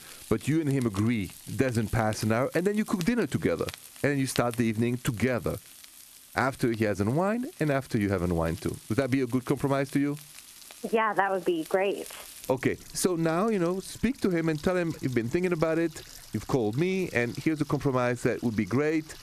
But you and him agree, it doesn't pass an hour. And then you cook dinner together and then you start the evening together after he has unwind and after you have unwind too. Would that be a good compromise to you? Yeah, that would be great. Okay. So now you know, speak to him and tell him you've been thinking about it, you've called me, and here's a compromise that would be great.